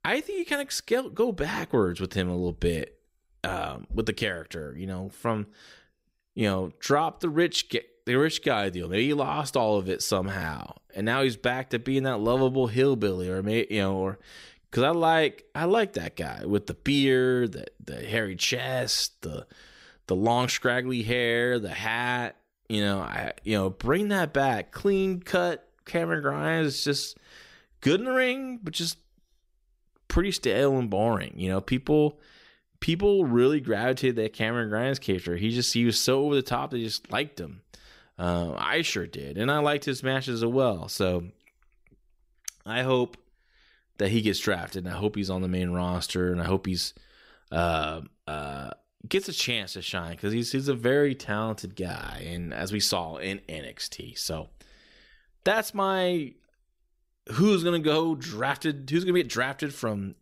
I think you kind of go backwards with him a little bit um, with the character, you know, from you know, drop the rich get the rich guy deal maybe he lost all of it somehow and now he's back to being that lovable hillbilly or maybe, you know or, cause I like I like that guy with the beard the, the hairy chest the the long scraggly hair the hat you know I you know bring that back clean cut Cameron Grimes just good in the ring but just pretty stale and boring you know people people really gravitated that Cameron Grimes character he just he was so over the top they just liked him uh, I sure did, and I liked his matches as well. So I hope that he gets drafted, and I hope he's on the main roster, and I hope he's uh, uh, gets a chance to shine because he's he's a very talented guy, and as we saw in NXT. So that's my who's gonna go drafted, who's gonna get drafted from